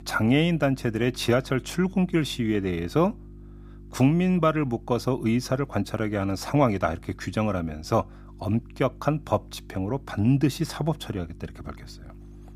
장애인 단체들의 지하철 출근길 시위에 대해서 국민 발을 묶어서 의사를 관찰하게 하는 상황이다 이렇게 규정을 하면서 엄격한 법 집행으로 반드시 사법 처리하겠다 이렇게 밝혔어요.